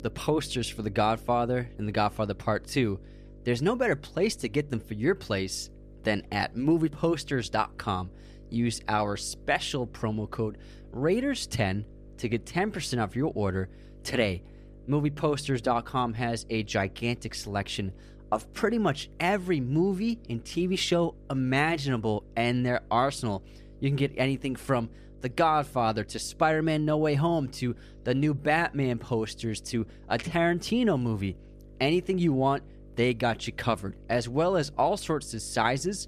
the posters for The Godfather and The Godfather Part Two there's no better place to get them for your place than at movieposters.com use our special promo code raiders10 to get 10% off your order today movieposters.com has a gigantic selection of pretty much every movie and tv show imaginable and their arsenal you can get anything from the godfather to spider-man no way home to the new batman posters to a tarantino movie anything you want they got you covered as well as all sorts of sizes,